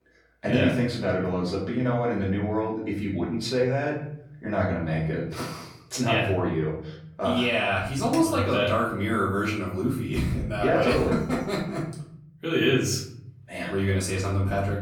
and then yeah. he thinks about it a lot. Like, but you know what? In the new world, if you wouldn't say that, you're not going to make it. it's not yeah. for you. Uh, yeah he's almost I like, like a dark mirror version of luffy in that yeah, way totally really is man were you gonna say something